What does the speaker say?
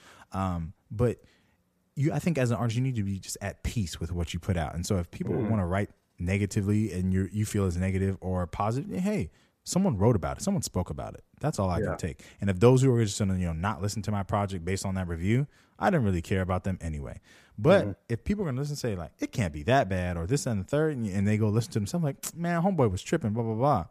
Um, but you, I think as an artist, you need to be just at peace with what you put out. And so if people mm-hmm. want to write negatively and you you feel as negative or positive, hey. Someone wrote about it. Someone spoke about it. That's all I yeah. can take. And if those who are just in, you know not listen to my project based on that review, I did not really care about them anyway. But mm-hmm. if people are gonna listen, and say like it can't be that bad, or this that, and the third, and they go listen to them, so I'm like, man, homeboy was tripping, blah blah blah. Then